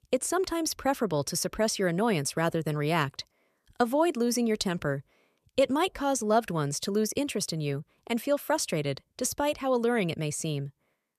It's sometimes preferable to suppress your annoyance rather than react. Avoid losing your temper. It might cause loved ones to lose interest in you and feel frustrated, despite how alluring it may seem.